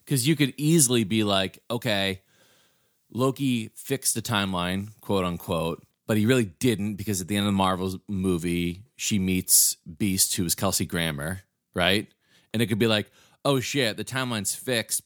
you could easily be like, okay, Loki fixed the timeline, quote unquote, but he really didn't because at the end of the Marvel's movie, she meets Beast, who is Kelsey Grammer, right, and it could be like oh shit the timeline's fixed